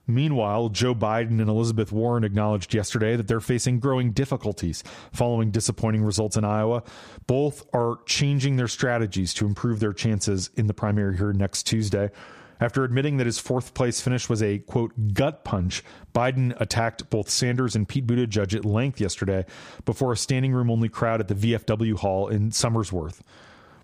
Meanwhile, Joe Biden and Elizabeth Warren acknowledged yesterday that they're facing growing difficulties following disappointing results in Iowa. Both are changing their strategies to improve their chances in the primary here next Tuesday after admitting that his fourth-place finish was a quote gut punch biden attacked both sanders and pete buttigieg at length yesterday before a standing-room-only crowd at the vfw hall in somersworth